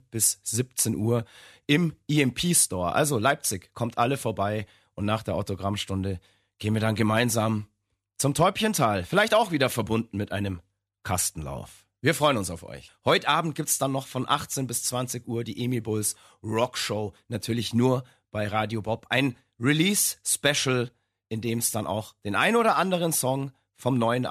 bis 17 Uhr im EMP-Store. Also Leipzig, kommt alle vorbei. Und nach der Autogrammstunde gehen wir dann gemeinsam zum Täubchental. Vielleicht auch wieder verbunden mit einem Kastenlauf. Wir freuen uns auf euch. Heute Abend gibt's dann noch von 18 bis 20 Uhr die Emi Bulls Rockshow. Natürlich nur bei Radio Bob. Ein Release-Special, in dem es dann auch den ein oder anderen Song vom neuen